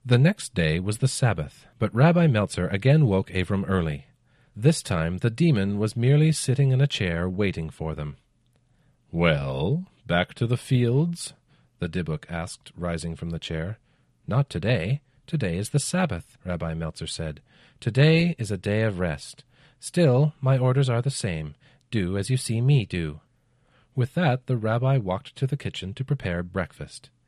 The next day was the Sabbath, but Rabbi Meltzer again woke Avram early. This time the demon was merely sitting in a chair waiting for them. Well, back to the fields? the dibbuk asked, rising from the chair. Not today. Today is the Sabbath, Rabbi Meltzer said. Today is a day of rest. Still, my orders are the same. Do as you see me do. With that, the rabbi walked to the kitchen to prepare breakfast.